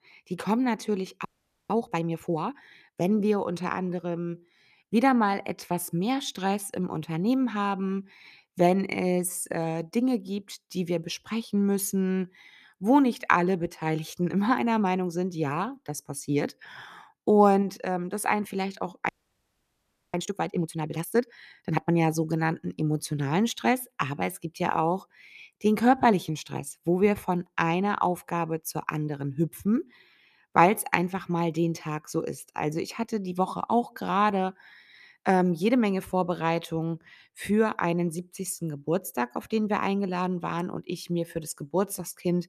die kommen natürlich auch bei mir vor, wenn wir unter anderem wieder mal etwas mehr Stress im Unternehmen haben, wenn es äh, Dinge gibt, die wir besprechen müssen, wo nicht alle Beteiligten immer einer Meinung sind, ja, das passiert und ähm, das einen vielleicht auch ein Stück weit emotional belastet, dann hat man ja sogenannten emotionalen Stress, aber es gibt ja auch den körperlichen Stress, wo wir von einer Aufgabe zur anderen hüpfen, weil es einfach mal den Tag so ist. Also ich hatte die Woche auch gerade ähm, jede Menge Vorbereitungen für einen 70. Geburtstag, auf den wir eingeladen waren und ich mir für das Geburtstagskind